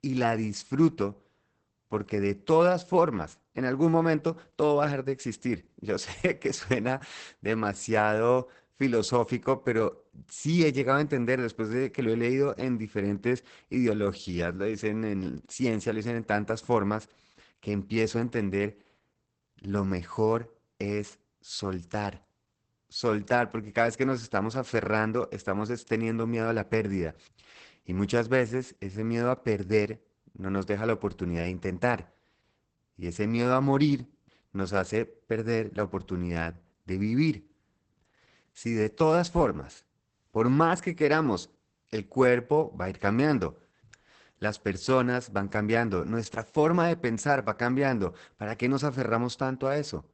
y la disfruto porque de todas formas, en algún momento, todo va a dejar de existir. Yo sé que suena demasiado filosófico, pero sí he llegado a entender, después de que lo he leído en diferentes ideologías, lo dicen en ciencia, lo dicen en tantas formas, que empiezo a entender lo mejor es soltar, soltar, porque cada vez que nos estamos aferrando, estamos teniendo miedo a la pérdida. Y muchas veces ese miedo a perder no nos deja la oportunidad de intentar. Y ese miedo a morir nos hace perder la oportunidad de vivir. Si sí, de todas formas, por más que queramos, el cuerpo va a ir cambiando, las personas van cambiando, nuestra forma de pensar va cambiando, ¿para qué nos aferramos tanto a eso?